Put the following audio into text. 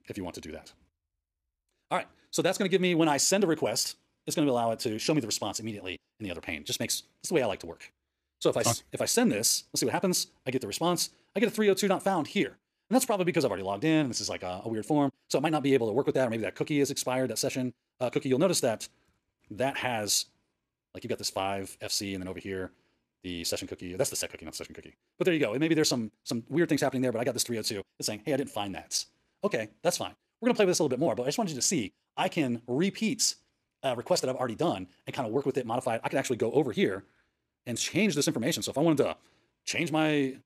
if you want to do that. All right. So that's going to give me, when I send a request, it's going to allow it to show me the response immediately. In the other pane, just makes that's the way I like to work. So if I if I send this, let's see what happens. I get the response. I get a 302 Not Found here, and that's probably because I've already logged in, and this is like a a weird form. So it might not be able to work with that, or maybe that cookie is expired, that session uh, cookie. You'll notice that that has like you've got this five FC, and then over here the session cookie. That's the set cookie, not the session cookie. But there you go. And maybe there's some, some weird things happening there, but I got this 302. It's saying, hey, I didn't find that. OK, that's fine. We're going to play with this a little bit more, but I just wanted you to see I can repeat a request that I've already done and kind of work with it, modify it. I could actually go over here and change this information. So if I wanted to change my